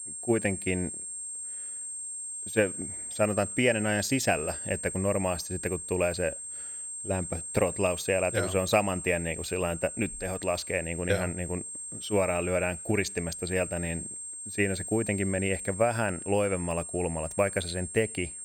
kuitenkin se sanotaan että pienen ajan sisällä, että kun normaalisti sitten kun tulee se lämpötrotlaus siellä, että kun se on saman tien niin kuin silloin, että nyt tehot laskee niin kuin ihan niin kuin suoraan lyödään kuristimesta sieltä, niin siinä se kuitenkin meni ehkä vähän loivemmalla kulmalla, että vaikka se sen teki,